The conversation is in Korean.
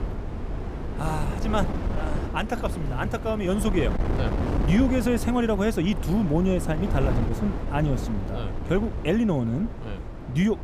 아, 하지만 아, 안타깝습니다 음. 안타까움의 연속이에요 네. 뉴욕에서의 생활이라고 해서 이두 모녀의 삶이 달라진 것은 아니었습니다 네. 결국 엘리노는 네. 뉴욕